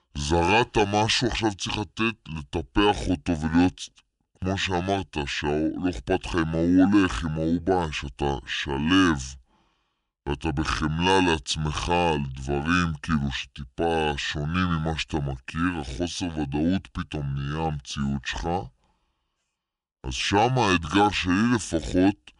זרעת משהו, עכשיו צריך לטפח אותו ולהיות... כמו שאמרת, שלא אכפת לך עם ההוא הולך, עם ההוא בא, שאתה שלו ואתה בחמלה לעצמך על דברים כאילו שטיפה שונים ממה שאתה מכיר, החוסר ודאות פתאום נהיה המציאות שלך. אז שם האתגר שלי לפחות,